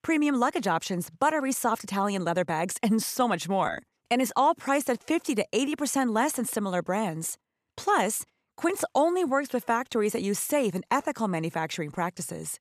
premium luggage options, buttery soft Italian leather bags, and so much more. And is all priced at fifty to eighty percent less than similar brands. Plus, Quince only works with factories that use safe and ethical manufacturing practices.